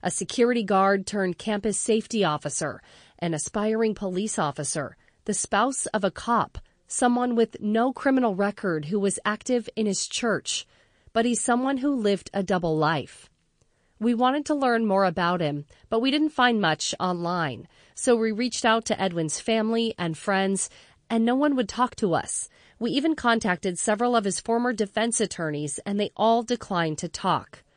a security guard turned campus safety officer, an aspiring police officer, the spouse of a cop, someone with no criminal record who was active in his church, but he's someone who lived a double life. We wanted to learn more about him, but we didn't find much online. So we reached out to Edwin's family and friends, and no one would talk to us. We even contacted several of his former defense attorneys, and they all declined to talk.